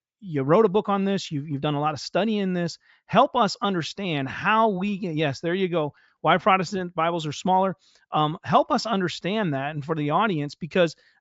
you wrote a book on this. You've, you've done a lot of study in this. Help us understand how we get. Yes, there you go. Why Protestant Bibles are smaller. Um, Help us understand that and for the audience because